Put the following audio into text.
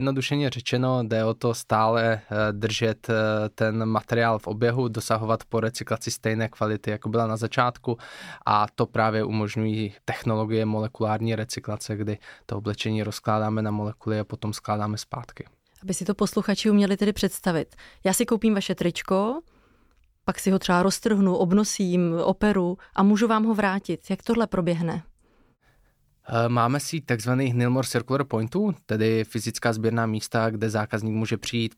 řečeno jde o to stále držet ten materiál v oběhu, dosahovat po recyklaci stejné kvality, jako byla na začátku a to právě umožňují technologie molekulární recyklace, kdy to oblečení rozkládáme na molekuly a potom skládáme zpátky. Aby si to posluchači uměli tedy představit. Já si koupím vaše tričko, pak si ho třeba roztrhnu, obnosím operu a můžu vám ho vrátit. Jak tohle proběhne? Máme si tzv. Nilmore Circular Pointu, tedy fyzická sběrná místa, kde zákazník může přijít,